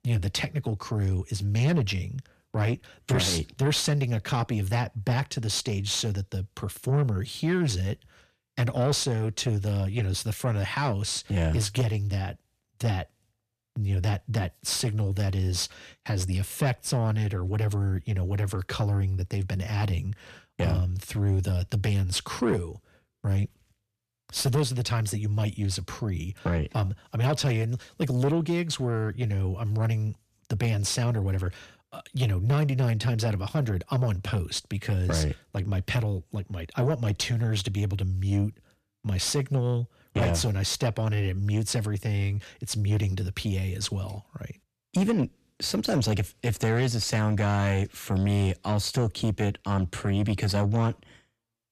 you know, the technical crew is managing right, they're, right. S- they're sending a copy of that back to the stage so that the performer hears it and also to the you know so the front of the house yeah. is getting that that you know that that signal that is has the effects on it or whatever you know whatever coloring that they've been adding yeah. um, through the the band's crew right so those are the times that you might use a pre right um, i mean i'll tell you in like little gigs where you know i'm running the band's sound or whatever uh, you know ninety nine times out of a hundred, I'm on post because right. like my pedal like my I want my tuners to be able to mute my signal, right, yeah. so when I step on it, it mutes everything, it's muting to the p a as well, right, even sometimes like if if there is a sound guy for me, I'll still keep it on pre because i want